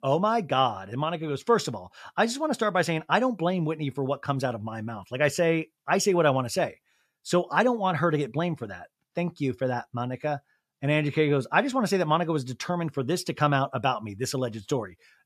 Oh my God. And Monica goes, first of all, I just want to start by saying, I don't blame Whitney for what comes out of my mouth. Like I say, I say what I want to say. So I don't want her to get blamed for that. Thank you for that, Monica. And Angie K goes, I just want to say that Monica was determined for this to come out about me, this alleged story.